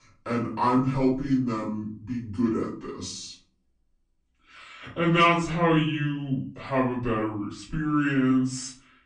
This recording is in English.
and I'm helping them be good at this. And that's how you have a better experience,